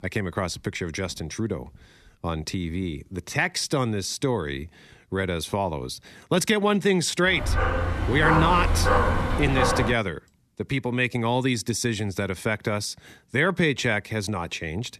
I came across a picture of Justin Trudeau on TV. The text on this story read as follows Let's get one thing straight. We are not. In This together, the people making all these decisions that affect us, their paycheck has not changed.